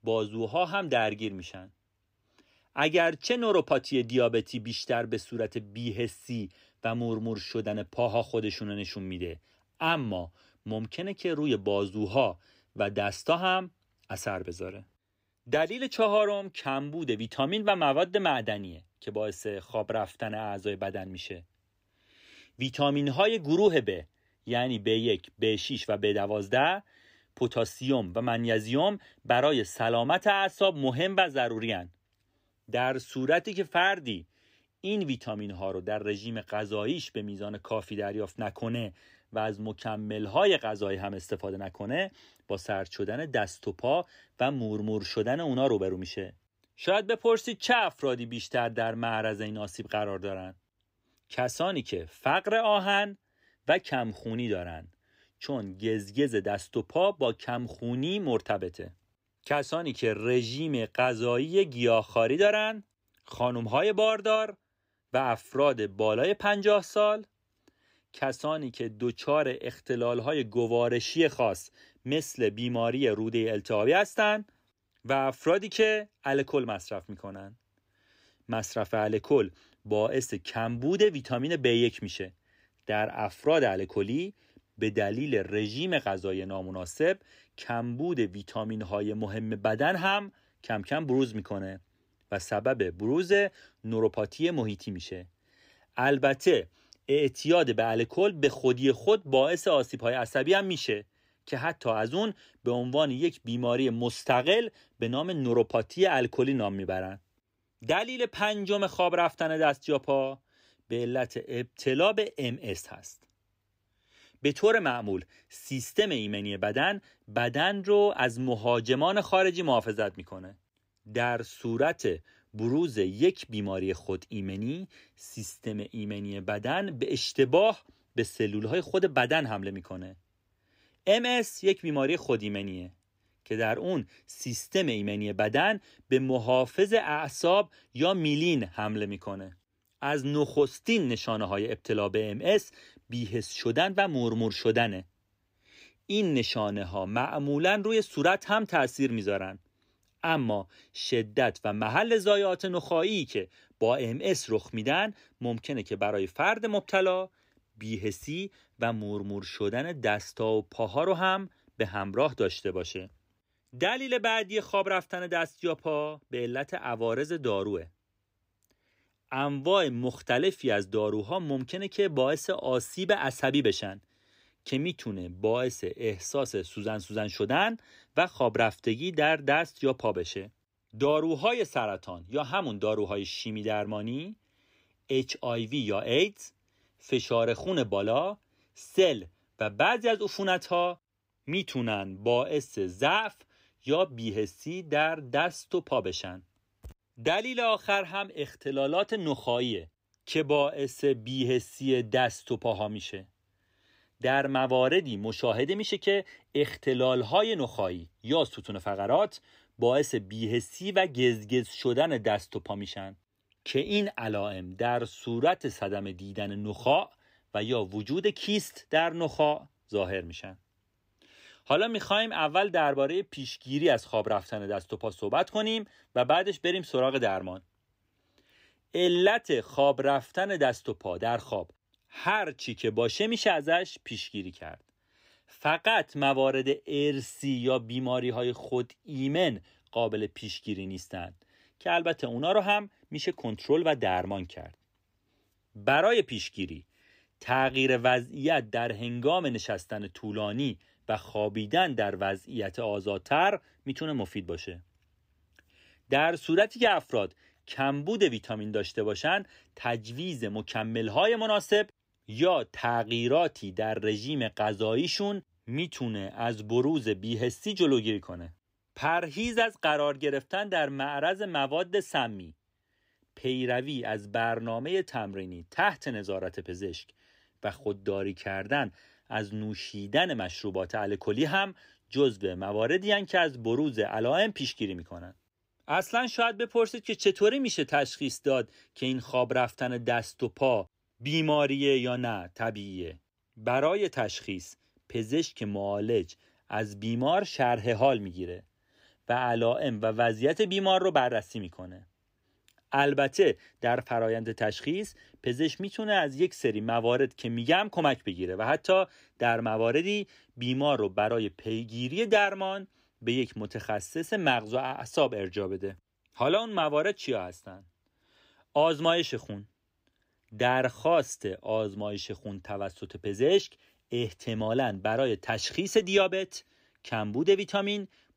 بازوها هم درگیر میشن. اگر چه نوروپاتی دیابتی بیشتر به صورت بیهسی و مرمور شدن پاها خودشون نشون میده اما ممکنه که روی بازوها و دستها هم اثر بذاره. دلیل چهارم کمبود ویتامین و مواد معدنیه که باعث خواب رفتن اعضای بدن میشه. ویتامین های گروه به یعنی به یک، به 6 و به دوازده پوتاسیوم و منیزیوم برای سلامت اعصاب مهم و ضروری هن. در صورتی که فردی این ویتامین ها رو در رژیم غذاییش به میزان کافی دریافت نکنه و از مکمل های غذایی هم استفاده نکنه با سرد شدن دست و پا و مورمور شدن اونا روبرو میشه شاید بپرسید چه افرادی بیشتر در معرض این آسیب قرار دارند کسانی که فقر آهن و کمخونی دارند چون گزگز گز دست و پا با کمخونی مرتبطه کسانی که رژیم غذایی گیاهخواری دارن خانمهای باردار و افراد بالای پنجاه سال کسانی که دچار اختلال گوارشی خاص مثل بیماری روده التهابی هستند و افرادی که الکل مصرف میکنن مصرف الکل باعث کمبود ویتامین B1 میشه در افراد الکلی به دلیل رژیم غذای نامناسب کمبود ویتامین های مهم بدن هم کم کم بروز میکنه و سبب بروز نوروپاتی محیطی میشه البته اعتیاد به الکل به خودی خود باعث آسیب های عصبی هم میشه که حتی از اون به عنوان یک بیماری مستقل به نام نوروپاتی الکلی نام میبرند. دلیل پنجم خواب رفتن دست پا به علت ابتلا به ام هست به طور معمول سیستم ایمنی بدن بدن رو از مهاجمان خارجی محافظت میکنه در صورت بروز یک بیماری خود ایمنی سیستم ایمنی بدن به اشتباه به سلول های خود بدن حمله میکنه MS یک بیماری خود ایمنیه که در اون سیستم ایمنی بدن به محافظ اعصاب یا میلین حمله میکنه از نخستین نشانه های ابتلا به ام اس شدن و مرمور شدنه این نشانه ها معمولا روی صورت هم تأثیر میذارن اما شدت و محل زایات نخایی که با MS رخ میدن ممکنه که برای فرد مبتلا بیهسی و مرمور شدن دستا و پاها رو هم به همراه داشته باشه دلیل بعدی خواب رفتن دست یا پا به علت عوارز داروه انواع مختلفی از داروها ممکنه که باعث آسیب عصبی بشن که میتونه باعث احساس سوزن سوزن شدن و خواب رفتگی در دست یا پا بشه داروهای سرطان یا همون داروهای شیمی درمانی HIV یا AIDS فشار خون بالا سل و بعضی از افونتها میتونن باعث ضعف یا بیهسی در دست و پا بشن دلیل آخر هم اختلالات نخاییه که باعث بیهسی دست و پاها میشه در مواردی مشاهده میشه که اختلالهای نخایی یا ستون فقرات باعث بیهسی و گزگز شدن دست و پا میشن که این علائم در صورت صدم دیدن نخا و یا وجود کیست در نخا ظاهر میشن حالا میخوایم اول درباره پیشگیری از خواب رفتن دست و پا صحبت کنیم و بعدش بریم سراغ درمان علت خواب رفتن دست و پا در خواب هر چی که باشه میشه ازش پیشگیری کرد فقط موارد ارسی یا بیماری های خود ایمن قابل پیشگیری نیستند که البته اونا رو هم میشه کنترل و درمان کرد برای پیشگیری تغییر وضعیت در هنگام نشستن طولانی و خوابیدن در وضعیت آزادتر میتونه مفید باشه در صورتی که افراد کمبود ویتامین داشته باشند تجویز مکملهای مناسب یا تغییراتی در رژیم غذاییشون میتونه از بروز بیهستی جلوگیری کنه پرهیز از قرار گرفتن در معرض مواد سمی پیروی از برنامه تمرینی تحت نظارت پزشک و خودداری کردن از نوشیدن مشروبات الکلی هم جزء مواردی یعنی هن که از بروز علائم پیشگیری میکنن اصلا شاید بپرسید که چطوری میشه تشخیص داد که این خواب رفتن دست و پا بیماریه یا نه طبیعیه برای تشخیص پزشک معالج از بیمار شرح حال میگیره و علائم و وضعیت بیمار رو بررسی میکنه البته در فرایند تشخیص پزشک میتونه از یک سری موارد که میگم کمک بگیره و حتی در مواردی بیمار رو برای پیگیری درمان به یک متخصص مغز و اعصاب ارجا بده حالا اون موارد چیا هستن؟ آزمایش خون درخواست آزمایش خون توسط پزشک احتمالا برای تشخیص دیابت کمبود ویتامین